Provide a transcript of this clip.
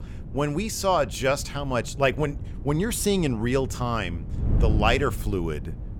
When we saw just how much, like when when you're seeing in real time the lighter fluid